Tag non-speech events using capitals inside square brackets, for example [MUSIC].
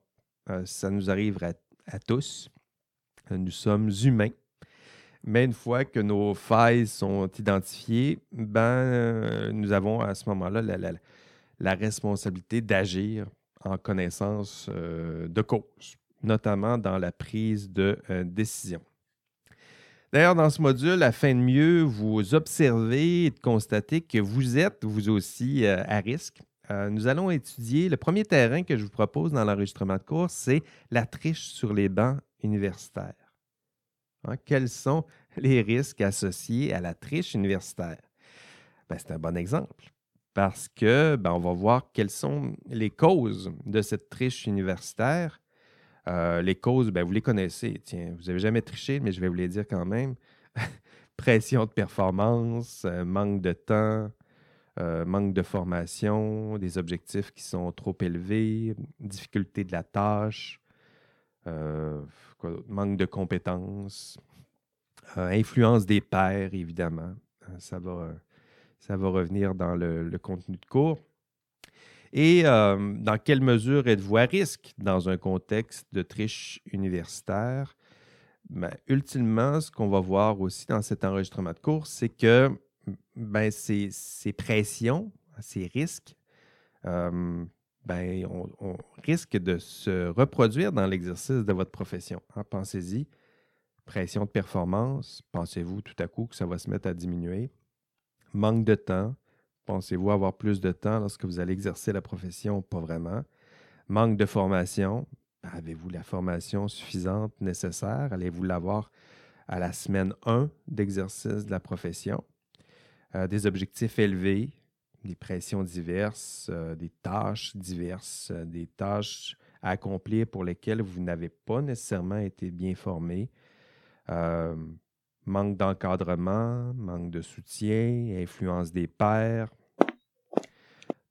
Euh, ça nous arrive à, à tous. Nous sommes humains. Mais une fois que nos failles sont identifiées, ben euh, nous avons à ce moment-là la, la, la responsabilité d'agir en connaissance euh, de cause, notamment dans la prise de euh, décision. D'ailleurs, dans ce module, afin de mieux vous observer et de constater que vous êtes, vous aussi, euh, à risque, euh, nous allons étudier le premier terrain que je vous propose dans l'enregistrement de cours, c'est la triche sur les bancs universitaires. Hein? Quels sont les risques associés à la triche universitaire? Ben, c'est un bon exemple, parce qu'on ben, va voir quelles sont les causes de cette triche universitaire. Euh, les causes, ben, vous les connaissez, tiens, vous n'avez jamais triché, mais je vais vous les dire quand même. [LAUGHS] Pression de performance, euh, manque de temps, euh, manque de formation, des objectifs qui sont trop élevés, difficulté de la tâche, euh, quoi, manque de compétences, euh, influence des pairs, évidemment. Ça va, ça va revenir dans le, le contenu de cours. Et euh, dans quelle mesure êtes-vous à risque dans un contexte de triche universitaire? Ben, ultimement, ce qu'on va voir aussi dans cet enregistrement de cours, c'est que ben, ces, ces pressions, ces risques, euh, ben, on, on risquent de se reproduire dans l'exercice de votre profession. Hein? Pensez-y. Pression de performance. Pensez-vous tout à coup que ça va se mettre à diminuer. Manque de temps. Pensez-vous avoir plus de temps lorsque vous allez exercer la profession? Pas vraiment. Manque de formation. Avez-vous la formation suffisante, nécessaire? Allez-vous l'avoir à la semaine 1 d'exercice de la profession? Euh, des objectifs élevés, des pressions diverses, euh, des tâches diverses, euh, des tâches à accomplir pour lesquelles vous n'avez pas nécessairement été bien formé. Euh, manque d'encadrement, manque de soutien, influence des pairs.